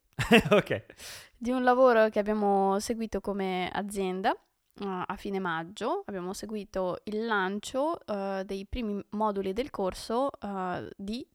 okay. di un lavoro che abbiamo seguito come azienda uh, a fine maggio. Abbiamo seguito il lancio uh, dei primi moduli del corso uh, di